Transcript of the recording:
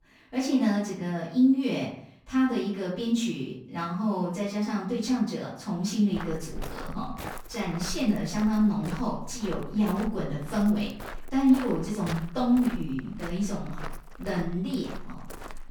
，而且呢，整个音乐它的一个编曲，然后再加上对唱者重新的一个组合，哈、哦，展现了相当浓厚既有摇滚的氛围，但又有这种冬雨的一种冷冽啊。哦